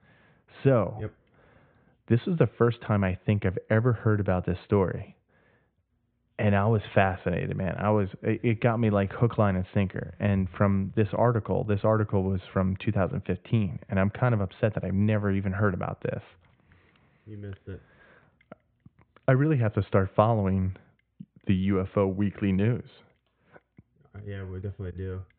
so Yep. This was the first time I think I've ever heard about this story, and I was fascinated, man. I was it got me like hook, line, and sinker. And from this article, this article was from 2015, and I'm kind of upset that I've never even heard about this. You missed it. I really have to start following the UFO weekly news. Yeah, we definitely do.